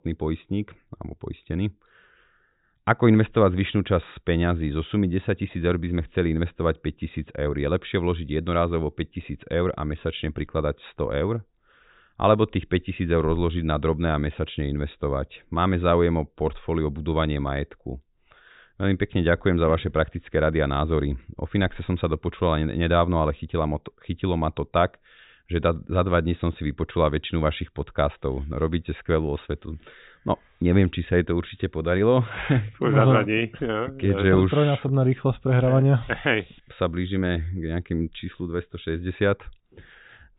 poistník alebo poistený. Ako investovať zvyšnú čas peňazí? Zo sumy 10 tisíc eur by sme chceli investovať 5 tisíc eur. Je lepšie vložiť jednorázovo 5 tisíc eur a mesačne prikladať 100 eur? alebo tých 5000 eur rozložiť na drobné a mesačne investovať. Máme záujem o portfólio budovanie majetku. Veľmi pekne ďakujem za vaše praktické rady a názory. O Finaxe som sa dopočula nedávno, ale chytilo ma to tak, že za dva dní som si vypočula väčšinu vašich podcastov. Robíte skvelú osvetu. No, neviem, či sa jej to určite podarilo. No, to už za dva Keďže už... Trojnásobná rýchlosť prehrávania. Hey, hey. Sa blížime k nejakým číslu 260.